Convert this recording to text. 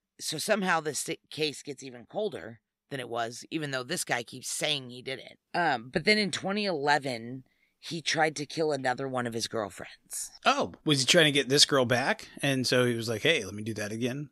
So somehow this case gets even colder than it was, even though this guy keeps saying he didn't. Um, but then in 2011, he tried to kill another one of his girlfriends. Oh, was he trying to get this girl back? And so he was like, "Hey, let me do that again."